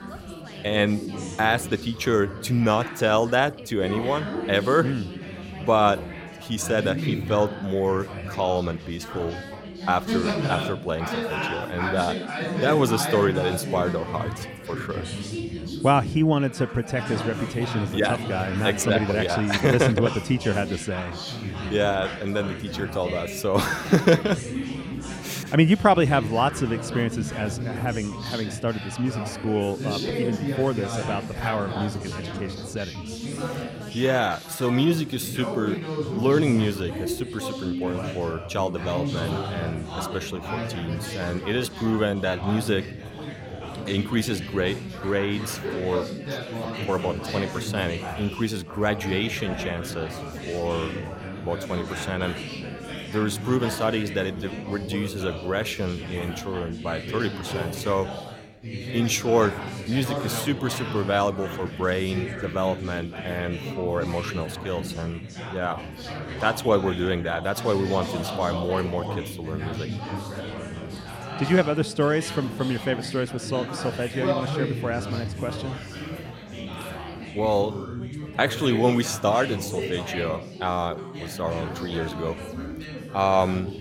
and asked the teacher to not tell that to anyone ever mm. but he said that he felt more calm and peaceful after after playing solfeggio and uh, that was a story that inspired our hearts for sure well wow, he wanted to protect his reputation as a yeah, tough guy not exactly, somebody that actually yeah. listened to what the teacher had to say yeah and then the teacher told us so I mean, you probably have lots of experiences as having having started this music school uh, even before this about the power of music in education settings. Yeah, so music is super learning. Music is super super important for child development and especially for teens. And it is proven that music increases gra- grades for tw- uh, for about twenty percent. It increases graduation chances for about twenty percent. And there's proven studies that it d- reduces aggression in children by 30%. so, in short, music is super, super valuable for brain development and for emotional skills. and, yeah, that's why we're doing that. that's why we want to inspire more and more kids to learn music. did you have other stories from, from your favorite stories with Sol- solfeggio? you want to share before i ask my next question? well, actually, when we started solfeggio uh, was around three years ago. Um,